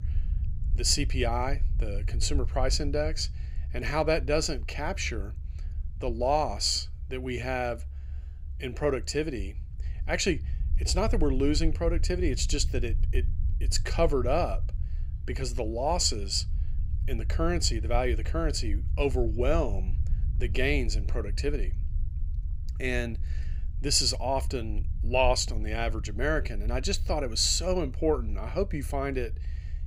the CPI, the consumer price index, and how that doesn't capture the loss that we have in productivity. Actually, it's not that we're losing productivity, it's just that it it it's covered up because the losses in the currency, the value of the currency overwhelm the gains in productivity. And this is often lost on the average American. And I just thought it was so important. I hope you find it